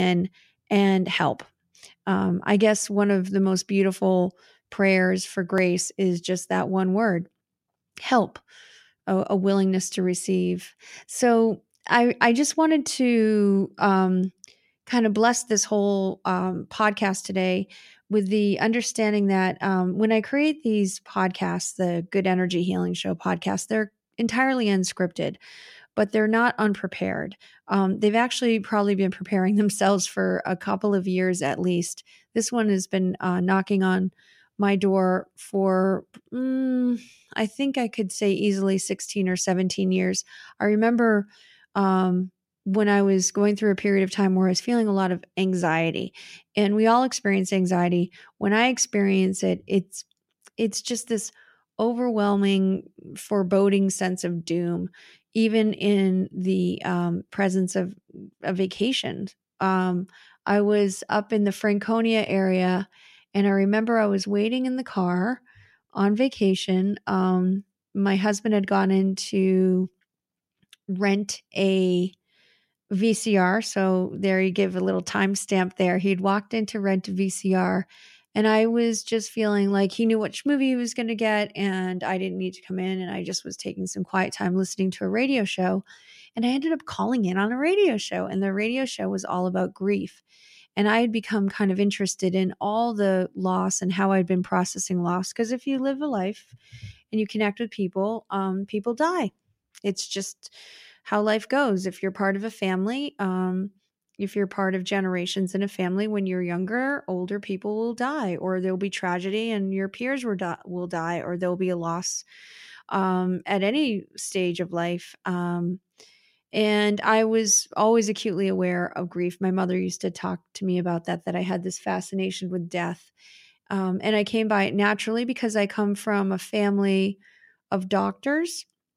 and help um, i guess one of the most beautiful prayers for grace is just that one word Help, a, a willingness to receive. So I, I just wanted to, um, kind of bless this whole um, podcast today with the understanding that um, when I create these podcasts, the Good Energy Healing Show podcast, they're entirely unscripted, but they're not unprepared. Um, they've actually probably been preparing themselves for a couple of years at least. This one has been uh, knocking on my door for, mm, I think I could say easily 16 or 17 years. I remember um, when I was going through a period of time where I was feeling a lot of anxiety and we all experience anxiety. When I experience it, it's it's just this overwhelming, foreboding sense of doom, even in the um, presence of a vacation. Um, I was up in the Franconia area. And I remember I was waiting in the car on vacation. Um, my husband had gone in to rent a VCR. So, there you give a little time stamp there. He'd walked in to rent a VCR. And I was just feeling like he knew which movie he was going to get. And I didn't need to come in. And I just was taking some quiet time listening to a radio show. And I ended up calling in on a radio show. And the radio show was all about grief. And I had become kind of interested in all the loss and how I'd been processing loss. Because if you live a life and you connect with people, um, people die. It's just how life goes. If you're part of a family, um, if you're part of generations in a family, when you're younger, older people will die, or there'll be tragedy and your peers will die, or there'll be a loss um, at any stage of life. Um, and I was always acutely aware of grief. My mother used to talk to me about that, that I had this fascination with death. Um, and I came by it naturally because I come from a family of doctors.